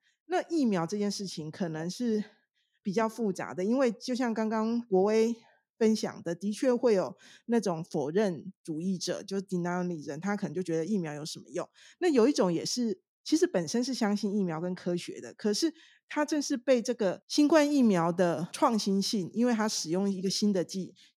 。那疫苗这件事情可能是比较复杂的，因为就像刚刚国威分享的，的确会有那种否认主义者，就是 d e 人，他可能就觉得疫苗有什么用。那有一种也是，其实本身是相信疫苗跟科学的，可是。它正是被这个新冠疫苗的创新性，因为它使用一个新的技